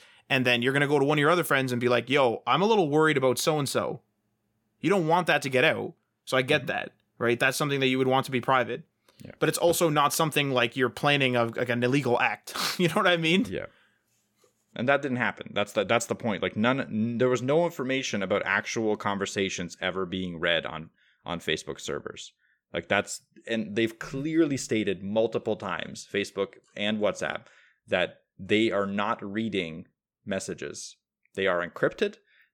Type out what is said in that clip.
and then you're going to go to one of your other friends and be like, "Yo, I'm a little worried about so and so. You don't want that to get out." So I get mm-hmm. that, right? That's something that you would want to be private. Yeah. But it's also not something like you're planning of like an illegal act. you know what I mean? Yeah. And that didn't happen. That's the, that's the point. Like none n- there was no information about actual conversations ever being read on on Facebook servers. Like that's, and they've clearly stated multiple times, Facebook and WhatsApp, that they are not reading messages. They are encrypted.